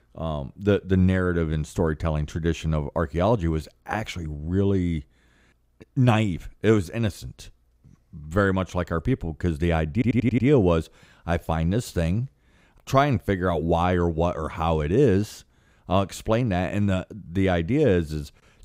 um, the the narrative and storytelling tradition of archaeology was actually really naive it was innocent very much like our people because the idea was I find this thing try and figure out why or what or how it is I'll explain that and the the idea is is